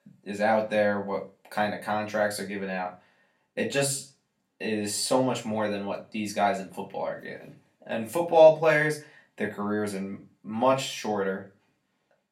is out there, what kind of contracts are given out. It just it is so much more than what these guys in football are getting. And football players, their careers are much shorter.